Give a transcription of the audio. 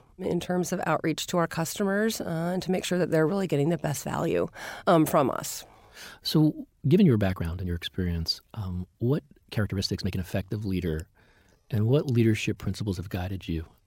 in terms of outreach to our customers uh, and to make sure that they're really getting the best value um, from us so given your background and your experience, um, what characteristics make an effective leader and what leadership principles have guided you